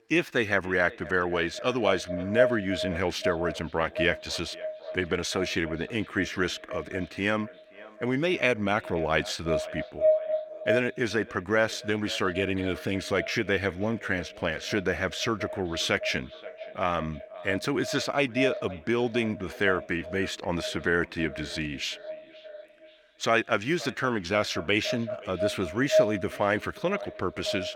if they have reactive airways, otherwise, we never use inhaled steroids and bronchiectasis. They've been associated with an increased risk of MTM. And we may add macrolides to those people. And then as they progress, then we start getting into things like should they have lung transplants, should they have surgical resection? Um, and so it's this idea of building the therapy based on the severity of disease so I, i've used the term exacerbation uh, this was recently defined for clinical purposes